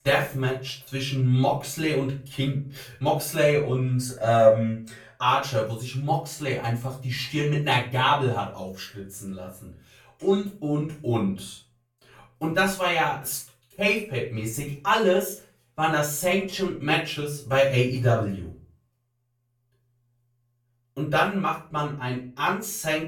Deathmatch zwischen Moxley und King Moxley und ähm, Archer, wo sich Moxley einfach die Stirn mit einer Gabel hat aufschlitzen lassen. Und und und. Und das war ja fate mäßig. Alles waren das sanctioned Matches bei AEW. Und dann macht man ein